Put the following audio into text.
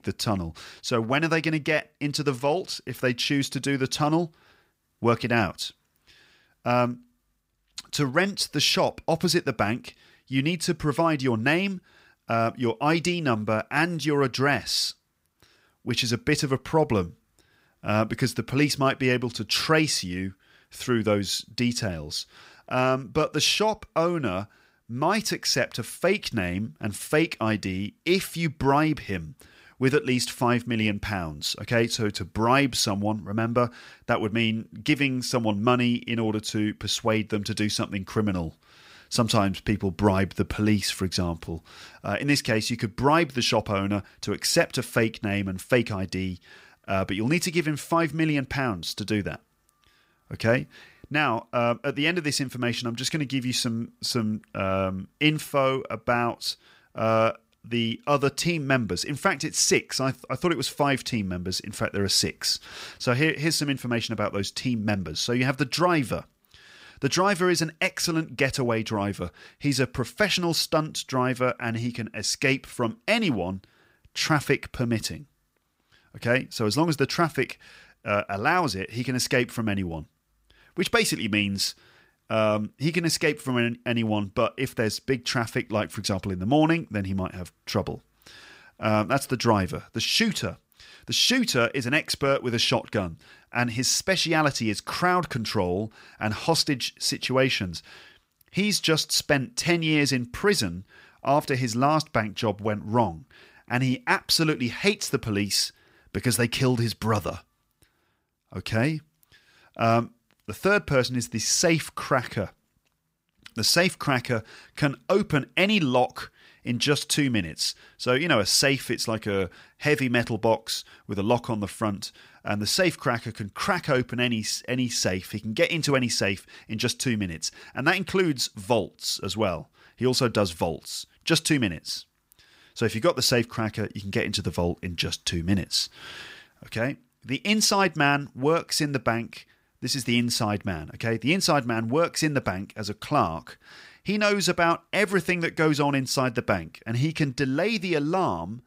the tunnel. So when are they going to get into the vault if they choose to do the tunnel? Work it out. Um, to rent the shop opposite the bank, you need to provide your name. Uh, your ID number and your address, which is a bit of a problem uh, because the police might be able to trace you through those details. Um, but the shop owner might accept a fake name and fake ID if you bribe him with at least five million pounds. Okay, so to bribe someone, remember that would mean giving someone money in order to persuade them to do something criminal. Sometimes people bribe the police. For example, uh, in this case, you could bribe the shop owner to accept a fake name and fake ID, uh, but you'll need to give him five million pounds to do that. Okay. Now, uh, at the end of this information, I'm just going to give you some some um, info about uh, the other team members. In fact, it's six. I, th- I thought it was five team members. In fact, there are six. So here- here's some information about those team members. So you have the driver. The driver is an excellent getaway driver. He's a professional stunt driver and he can escape from anyone, traffic permitting. Okay, so as long as the traffic uh, allows it, he can escape from anyone, which basically means um, he can escape from anyone, but if there's big traffic, like for example in the morning, then he might have trouble. Um, that's the driver. The shooter the shooter is an expert with a shotgun and his speciality is crowd control and hostage situations he's just spent 10 years in prison after his last bank job went wrong and he absolutely hates the police because they killed his brother okay um, the third person is the safe cracker the safe cracker can open any lock in just two minutes, so you know a safe it 's like a heavy metal box with a lock on the front, and the safe cracker can crack open any any safe he can get into any safe in just two minutes, and that includes vaults as well. He also does vaults just two minutes so if you 've got the safe cracker, you can get into the vault in just two minutes. okay The inside man works in the bank this is the inside man okay the inside man works in the bank as a clerk. He knows about everything that goes on inside the bank and he can delay the alarm